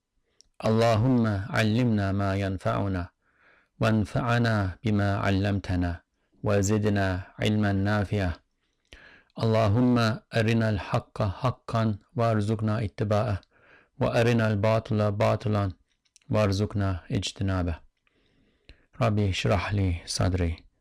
اللهم علمنا ما ينفعنا وانفعنا بما علمتنا وزدنا علما نافعا اللهم ارنا الحق حقا وارزقنا اتباعه وأرنا الباطل باطلا وارزقنا اجتنابه ربي اشرح لي صدري